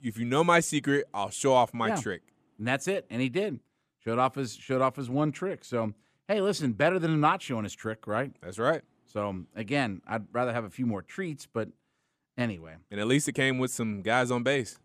if you know my secret, I'll show off my yeah. trick." And that's it. And he did showed off his showed off his one trick. So hey, listen, better than not showing his trick, right? That's right. So again, I'd rather have a few more treats, but anyway. And at least it came with some guys on base.